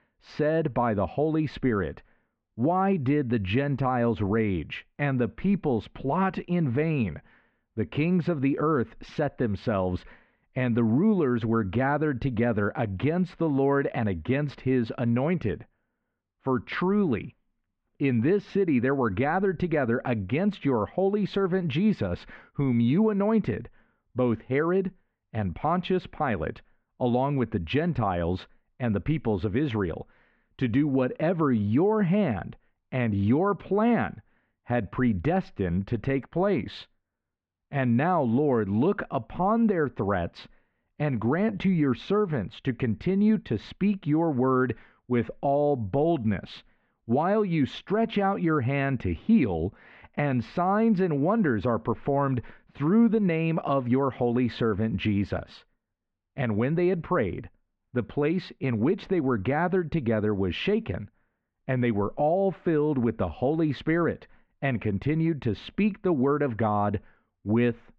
said by the Holy Spirit, why did the Gentiles rage and the peoples plot in vain? The kings of the earth set themselves, and the rulers were gathered together against the Lord and against his anointed. For truly, in this city there were gathered together against your holy servant Jesus, whom you anointed, both Herod and Pontius Pilate, along with the Gentiles and the peoples of Israel to do whatever your hand and your plan had predestined to take place and now lord look upon their threats and grant to your servants to continue to speak your word with all boldness while you stretch out your hand to heal and signs and wonders are performed through the name of your holy servant jesus and when they had prayed the place in which they were gathered together was shaken and they were all filled with the holy spirit and continued to speak the word of god with